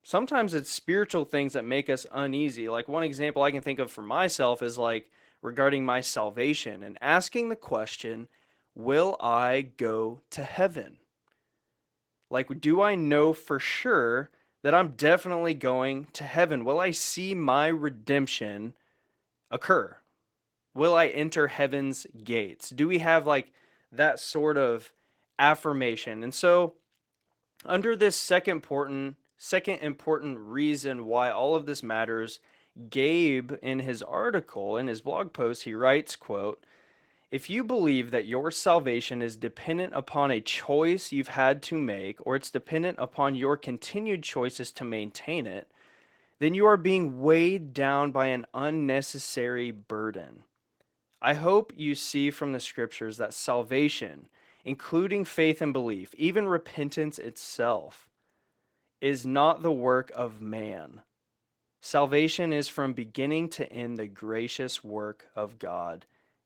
sometimes it's spiritual things that make us uneasy like one example i can think of for myself is like regarding my salvation and asking the question will i go to heaven like do i know for sure that I'm definitely going to heaven. Will I see my redemption occur? Will I enter heaven's gates? Do we have like that sort of affirmation? And so, under this second important, second important reason why all of this matters, Gabe, in his article, in his blog post, he writes, "Quote." If you believe that your salvation is dependent upon a choice you've had to make, or it's dependent upon your continued choices to maintain it, then you are being weighed down by an unnecessary burden. I hope you see from the scriptures that salvation, including faith and belief, even repentance itself, is not the work of man. Salvation is from beginning to end the gracious work of God.